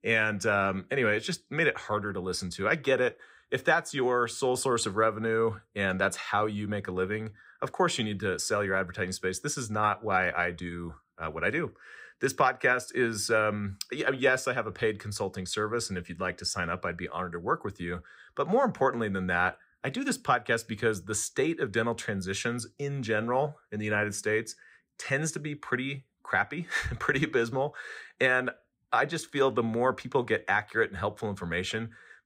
and um, anyway it just made it harder to listen to i get it if that's your sole source of revenue and that's how you make a living of course you need to sell your advertising space this is not why i do uh, what i do this podcast is um, yes i have a paid consulting service and if you'd like to sign up i'd be honored to work with you but more importantly than that i do this podcast because the state of dental transitions in general in the united states tends to be pretty crappy pretty abysmal and I just feel the more people get accurate and helpful information,